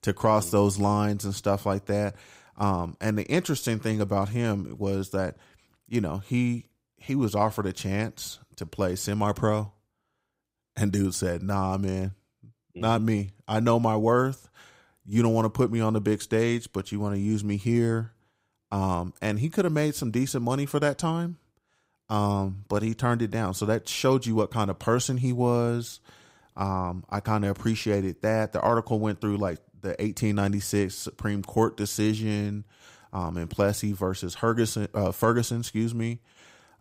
to cross those lines and stuff like that. Um, and the interesting thing about him was that. You know he he was offered a chance to play semi pro, and dude said, "Nah, man, yeah. not me. I know my worth. You don't want to put me on the big stage, but you want to use me here." Um, and he could have made some decent money for that time, um, but he turned it down. So that showed you what kind of person he was. Um, I kind of appreciated that. The article went through like the 1896 Supreme Court decision. Um, in Plessy versus Ferguson, uh, Ferguson, excuse me,